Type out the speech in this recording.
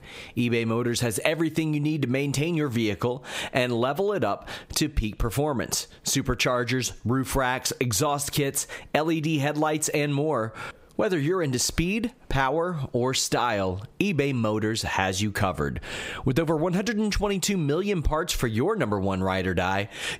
eBay Motors has everything you need to maintain your vehicle and level it up to peak performance. Superchargers, roof racks, exhaust kits, LED headlights, and more. Whether you're into speed, power, or style, eBay Motors has you covered. With over 122 million parts for your number one ride or die,